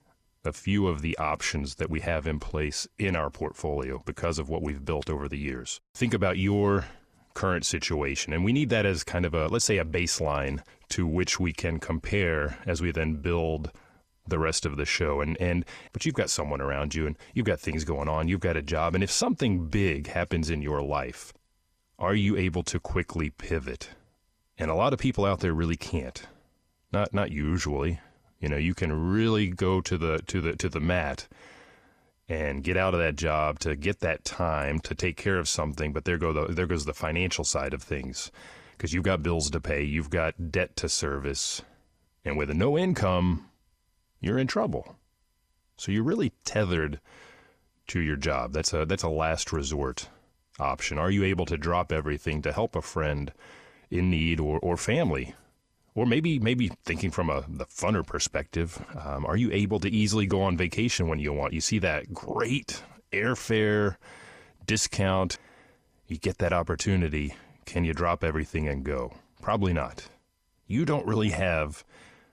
a few of the options that we have in place in our portfolio because of what we've built over the years. Think about your current situation and we need that as kind of a let's say a baseline to which we can compare as we then build the rest of the show and and but you've got someone around you and you've got things going on you've got a job and if something big happens in your life are you able to quickly pivot and a lot of people out there really can't not not usually you know you can really go to the to the to the mat and get out of that job to get that time to take care of something, but there go the, there goes the financial side of things, because you've got bills to pay, you've got debt to service, and with no income, you're in trouble. So you're really tethered to your job. That's a that's a last resort option. Are you able to drop everything to help a friend in need or or family? Or maybe maybe thinking from a the funner perspective um, are you able to easily go on vacation when you want you see that great airfare discount you get that opportunity can you drop everything and go probably not you don't really have